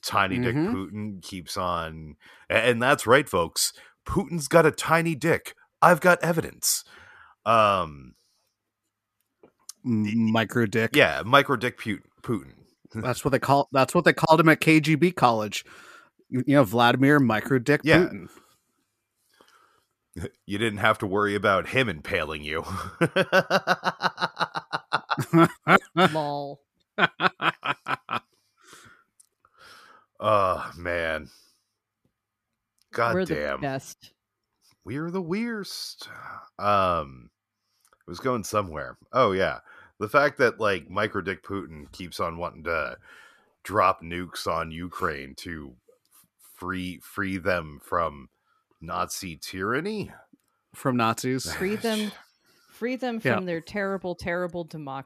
tiny mm-hmm. dick Putin keeps on. And that's right, folks. Putin's got a tiny dick i've got evidence um micro yeah micro dick putin that's what they call that's what they called him at kgb college you know vladimir micro dick yeah. putin. you didn't have to worry about him impaling you oh man goddamn best we're the worst. Um, it was going somewhere. Oh yeah, the fact that like Micro Dick Putin keeps on wanting to drop nukes on Ukraine to f- free free them from Nazi tyranny, from Nazis. Free Gosh. them, free them yeah. from their terrible, terrible